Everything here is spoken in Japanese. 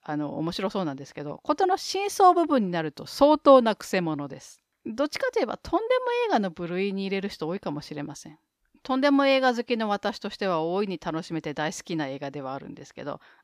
あの面白そうなんですけどことの真相部分になると相当なクセモノですどっちかといえばとんでも映画の部類に入れる人多いかもしれませんとんでも映画好きの私としては大いに楽しめて大好きな映画ではあるんですけど